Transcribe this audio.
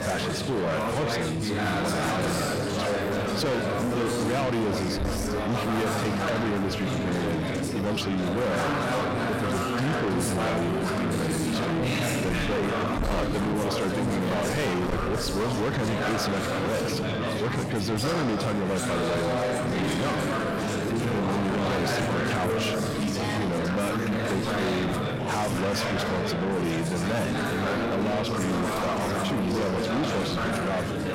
fashion school at parsons and wanted to get into the industry so the, the reality is is we can get take every industry for granted eventually you will if there's a deeper reason why you're working in that industry then great if not then we want to start thinking about hey we're like what's, where's where can i take asymmetric risk because there's never going to be a time in your life by the way w- when you're young then, when you're going to want to sleep on a couch, eat, you know, not eat great food, have less responsibility than then. And that allows for you the opportunity. You may have less resources, but you have